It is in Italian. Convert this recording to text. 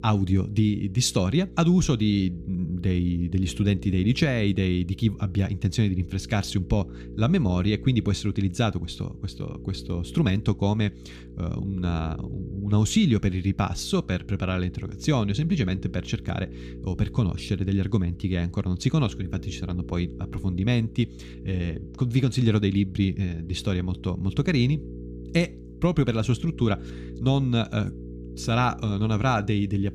audio di, di storia ad uso di, dei, degli studenti dei licei, dei, di chi abbia intenzione di rinfrescarsi un po' la memoria e quindi può essere utilizzato questo, questo, questo strumento come uh, una, un ausilio per il ripasso, per preparare le interrogazioni o semplicemente per cercare o per conoscere degli argomenti che ancora non si conoscono, infatti ci saranno poi approfondimenti, eh, vi consiglierò dei libri eh, di storia molto, molto carini e proprio per la sua struttura non... Eh, Sarà, non avrà dei, degli